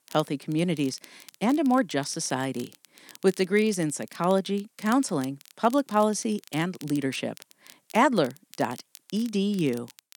healthy communities, and a more just society. With degrees in psychology, counseling, public policy, and leadership. Adler.edu.